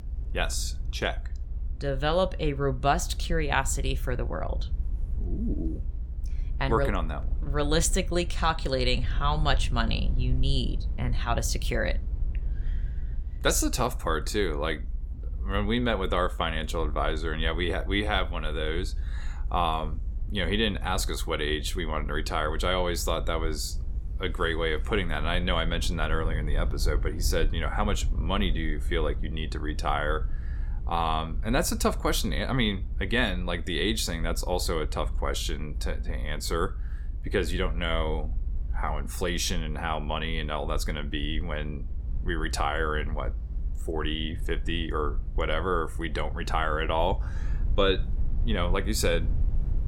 Yes. Check. Develop a robust curiosity for the world. Ooh. And working re- on that one. Realistically calculating how much money you need and how to secure it. That's the tough part too. Like when we met with our financial advisor, and yeah, we ha- we have one of those. Um, you know, he didn't ask us what age we wanted to retire, which I always thought that was a great way of putting that. And I know I mentioned that earlier in the episode, but he said, you know, how much money do you feel like you need to retire? Um, and that's a tough question. I mean, again, like the age thing, that's also a tough question to, to answer because you don't know how inflation and how money and all that's going to be when we retire in what 40, 50 or whatever, if we don't retire at all. But, you know, like you said,